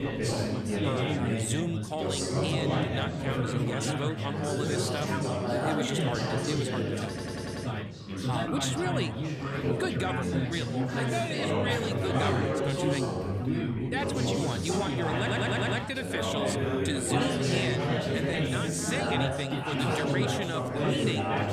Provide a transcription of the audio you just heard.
Her uh, Zoom calling in did not count as a yes vote on all of this stuff. It was just hard. To, it was hard to tell, though. Uh, which is really good government. Really, like that is really good governance, don't you think? That's what you want. You want your elected officials to zoom in and then not say anything for the duration of the meeting,